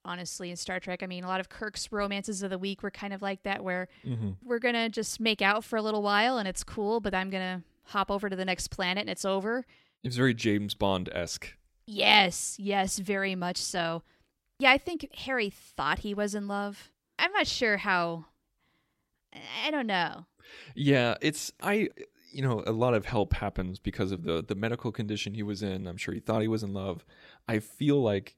honestly, in Star Trek. I mean, a lot of Kirk's romances of the week were kind of like that, where mm-hmm. we're going to just make out for a little while and it's cool, but I'm going to hop over to the next planet and it's over. It was very James Bond esque. Yes, yes, very much so. Yeah, I think Harry thought he was in love. I'm not sure how. I don't know. Yeah, it's. I you know a lot of help happens because of the the medical condition he was in i'm sure he thought he was in love i feel like